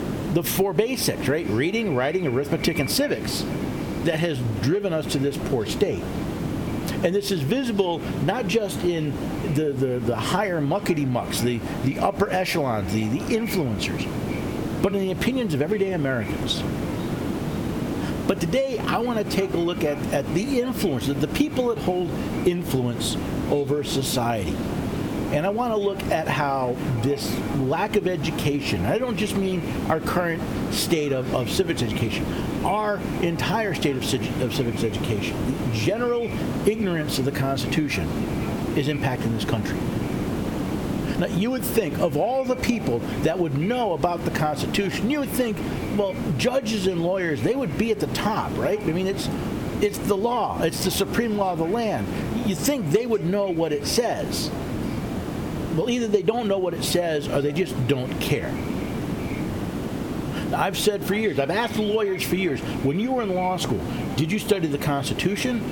The four basics, right? Reading, writing, arithmetic, and civics that has driven us to this poor state. And this is visible not just in the, the, the higher muckety mucks, the, the upper echelons, the, the influencers, but in the opinions of everyday Americans. But today, I want to take a look at, at the influence, the, the people that hold influence over society. And I want to look at how this lack of education, I don't just mean our current state of, of civics education, our entire state of, of civics education, the general ignorance of the Constitution is impacting this country. Now you would think of all the people that would know about the Constitution, you would think, well, judges and lawyers, they would be at the top, right? I mean, it's it's the law, it's the supreme law of the land. You'd think they would know what it says. Well, either they don't know what it says or they just don't care. Now, I've said for years, I've asked lawyers for years, when you were in law school, did you study the Constitution